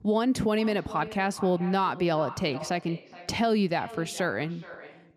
one 20 minute podcast will not be all it takes. I can tell you that for certain.